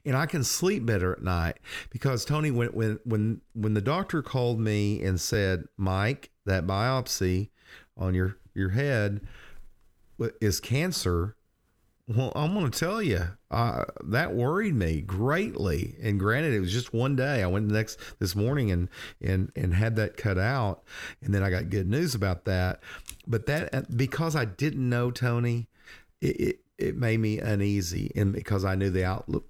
and i can sleep better at night because tony when when when when the doctor called me and said mike that biopsy on your your head is cancer well, I'm going to tell you uh, that worried me greatly. And granted, it was just one day. I went the next this morning and, and and had that cut out, and then I got good news about that. But that because I didn't know Tony, it, it it made me uneasy. And because I knew the outlook,